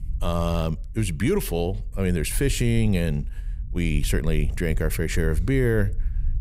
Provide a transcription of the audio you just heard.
Um, it was beautiful. I mean, there's fishing, and we certainly drank our fair share of beer.